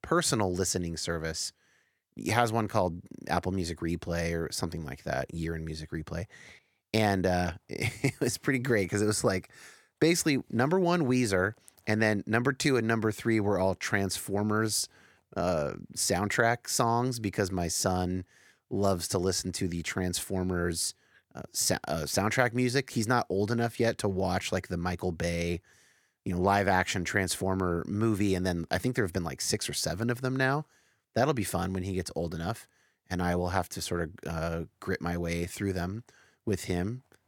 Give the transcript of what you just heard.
personal listening service, has one called Apple Music Replay or something like that, Year in Music Replay. And uh, it was pretty great because it was like basically number one, Weezer. And then number two and number three were all Transformers uh, soundtrack songs because my son loves to listen to the Transformers uh, sa- uh, soundtrack music. He's not old enough yet to watch like the Michael Bay you know, live action transformer movie, and then I think there have been like six or seven of them now. That'll be fun when he gets old enough. And I will have to sort of uh grit my way through them with him,